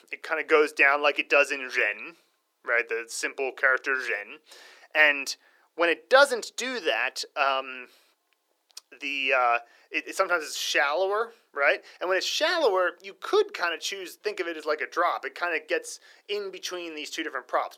it kind of goes down like it does in zen right the simple character zen and when it doesn't do that um the uh it, it sometimes it's shallower right and when it's shallower you could kind of choose think of it as like a drop it kind of gets in between these two different props